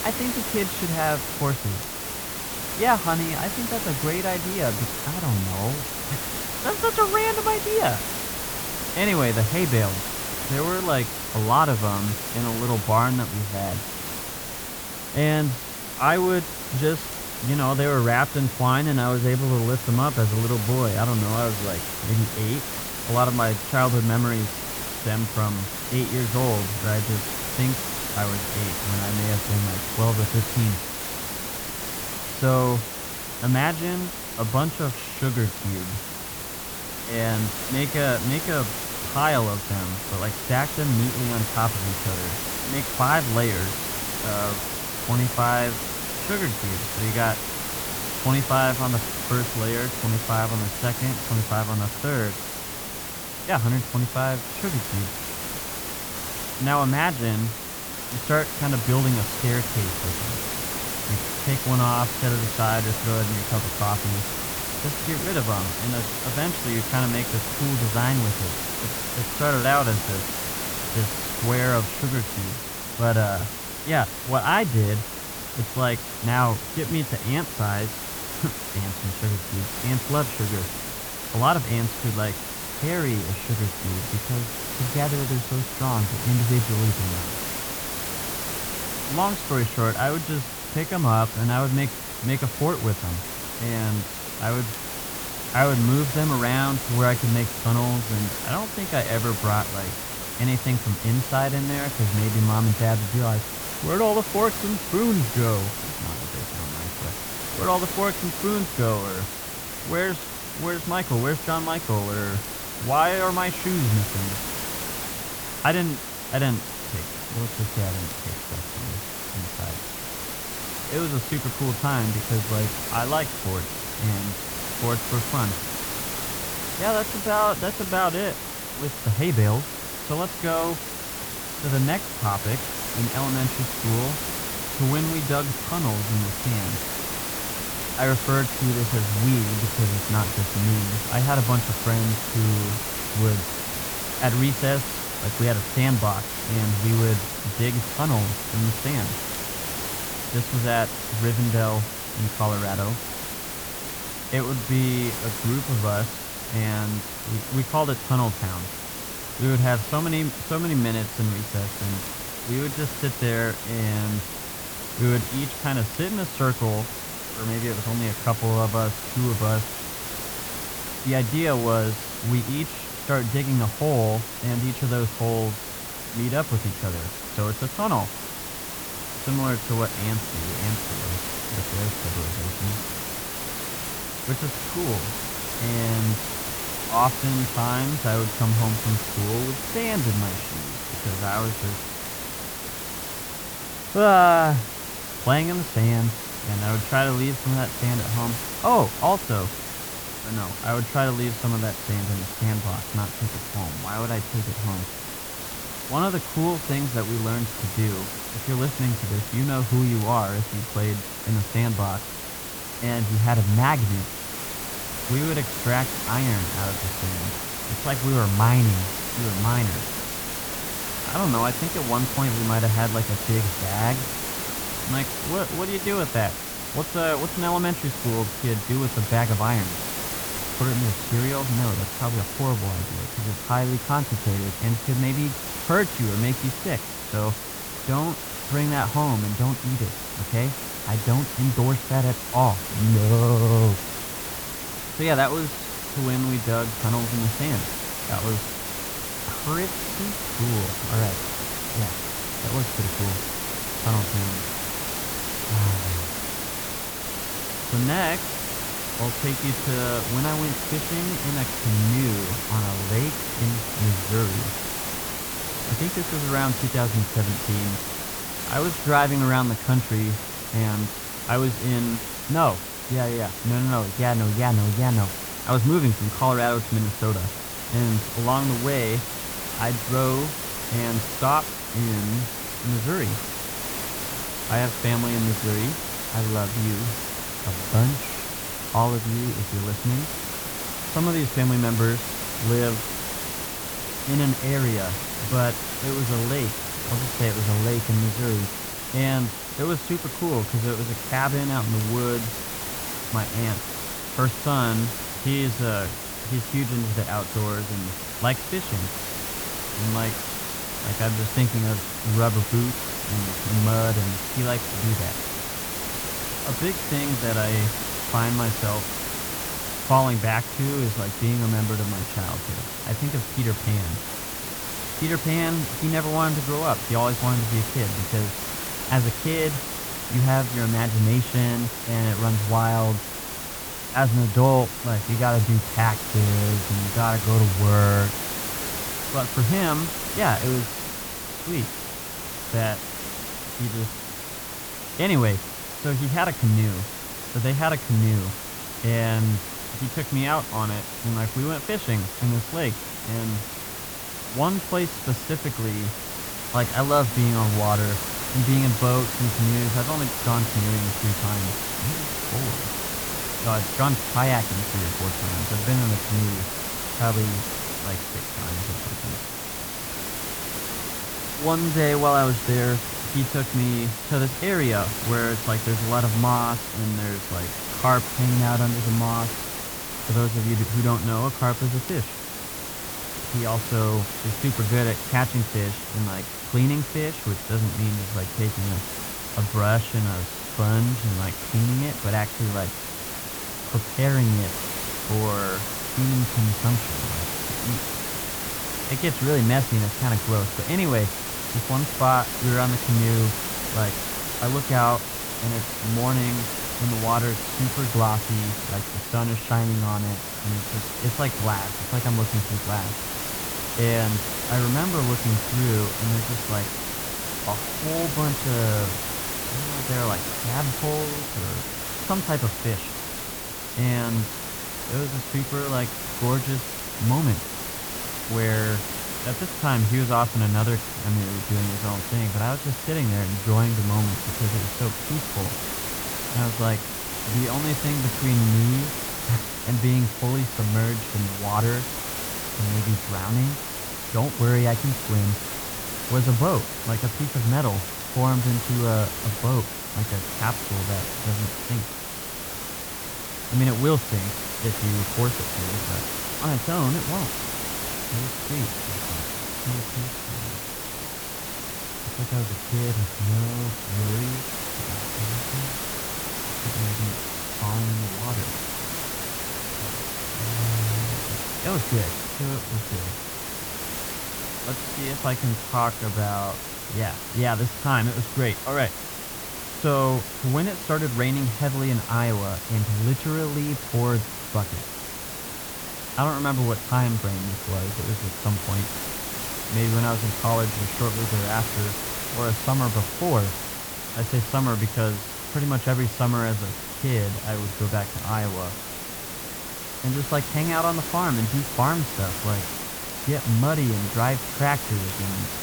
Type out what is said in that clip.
i think the kids should have horses yeah honey i think that's a great idea be- i don't know that's such a random idea anyway the hay bales there were like a lot of them in a little barn that we had and i would just you know they were wrapped in twine and i was able to lift them up as a little boy i don't know i was like maybe eight a lot of my childhood memories stem from 8 years old or I just think I was 8 when I may have been like 12 or 13. So imagine a bunch of sugar cubes and make a make a pile of them, but like stack them neatly on top of each other. Make 5 layers of 25 sugar cubes. So you got 25 on the first layer, 25 on the second, 25 on the third. Yeah, 125 sugar cubes. Now imagine, you start kind of building a staircase with them. You take one off, set it aside, or throw it in your cup of coffee, just to get rid of them. And as eventually, you kind of make this cool design with it. It's it started out as this, this square of sugar cubes. But uh, yeah, what I did, it's like now get me to ant size ants and sugar cubes. Ants love sugar. A lot of ants could like. Carry a sugar cube because together they're so strong, but individually they're not. Long story short, I would just pick them up and I would make make a fort with them, and I would I would move them around to where I could make tunnels. And I don't think I ever brought like anything from inside in there because maybe Mom and Dad would be like, "Where'd all the forks and spoons go?" That's not what they sound like, but where'd all the forks and spoons go? Or where's where's Michael? Where's John Michael? Or why are my shoes missing? I didn't I didn't take. Well, let's just say I didn't take stuff from inside. It was a super cool time because like I like forts and forts were fun. Yeah, that's about that's about it with the hay bales. So let's go to the next topic in elementary school to when we dug tunnels in the sand i refer to this as we because it's not just me i had a bunch of friends who would at recess like we had a sandbox and we would dig tunnels in the sand this was at rivendell in colorado it would be a group of us and we, we called it tunnel town we would have so many so many minutes in recess and we would just sit there and we would each kind of sit in a circle or maybe it was only a couple of us, two of us. The idea was we each start digging a hole, and each of those holes meet up with each other. So it's a tunnel, similar to what ants do. Ants do this with their civilizations, which is cool. And oftentimes I would come home from school with sand in my shoes because I was just uh, playing in the sand. And I would try to leave some of that sand at home. Oh, also, or no, I would try to leave some of that sand in the sandbox, not take it home. Why would I take it home? One of the cool things that we learned to do if you're listening to this, you know who you are. If you played in the sandbox and you had a magnet, we would extract iron out of the sand. It's like we were mining, we were miners. I don't know. I think at one point we might have had like a big bag. Like, what, what do you do with that? What's, a, what's an elementary school kid do with a bag of iron? Put it in their cereal? No, that's probably a horrible idea because it's highly concentrated and could maybe hurt you or make you sick. So don't bring that home and don't eat it, okay? I don't endorse that at all. No. So, yeah, that was to when we dug tunnels in the sand. That was pretty cool. All right. Yeah, that was pretty cool. Tunnel Town. Ah. So next, I'll take you to when I went fishing in a canoe on a lake in Missouri. I think this was around 2017. I was driving around the country and I was in, no, yeah, yeah, no, no, no, yeah, no, yeah, no, yeah, no. I was moving from Colorado to Minnesota. And along the way, I drove and stopped in Missouri. I have family in Missouri. I love you a bunch all of you if you're listening. Some of these family members live in an area, but it was a lake. I'll just say it was a lake in Missouri and it was super cool cuz it was a cabin out in the woods. My aunt, her son, he's a uh, he's huge into the outdoors and likes fishing and likes Like, I'm just thinking of rubber boots and in mud, and he likes to do that. A big thing that I find myself falling back to is like being remembered of my childhood. I think of Peter Pan. Peter Pan, he never wanted to grow up, he always wanted to be a kid because as a kid, you have your imagination and it runs wild. As an adult, like, you got to do taxes and you got to go to work. But for him, yeah, it was sweet that he just. Anyway, so he had a canoe, or they had a canoe, and he took me out on it, and like we went fishing in this lake. And one place specifically, like I love being on water and being in boats and canoes. I've only gone canoeing three times, maybe four. No, I've gone kayaking three or four times. I've been in a canoe probably like six times or something. One day while I was there, he took me to this area where it's like there's a lot of moss and there's like carp hanging out under the moss. For those of you who don't know, a carp is a fish. He also is super good at catching fish and like cleaning fish, which doesn't mean just like taking a, a brush and a sponge and like cleaning it, but actually like preparing it for human consumption, like to eat. It gets really messy and it's kind of gross, but anyway, this one spot, we were on the canoe, like I look out, and it's morning, and the water's super glossy, like the sun is shining on it, and it's just it's like glass. It's like I'm looking through glass. And I remember looking through, and there's just like a whole bunch of I don't know if they're like tadpoles or some type of fish. And it was a super, like gorgeous moment. Where at this time he was off in another canoe doing his own thing, but I was just sitting there enjoying the moment because it was so peaceful. And I was like, the only thing between me and being fully submerged in water and maybe drowning, don't worry, I can swim, was a boat, like a piece of metal formed into a, a boat, like a capsule that doesn't sink. I mean, it will sink if you force it to, but on its own, it won't it was sweet just like so peaceful like it's like i was a kid with no worries about anything except maybe falling in the water and oh it was it was good it was good let's see if i can talk about yeah yeah this time it was great all right so to when it started raining heavily in iowa and literally poured buckets i don't remember what time frame this was it was at some point maybe when i was in college or shortly thereafter or a summer before i say summer because pretty much every summer as a kid i would go back to iowa and just like hang out on the farm and do farm stuff like get muddy and drive tractors and